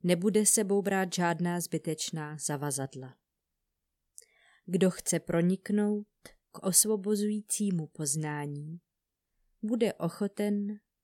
nebude sebou brát žádná zbytečná zavazadla. Kdo chce proniknout k osvobozujícímu poznání, bude ochoten.